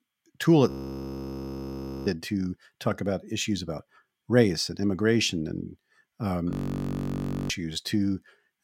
tool itself expanded to talk about issues about race and immigration and um, issues to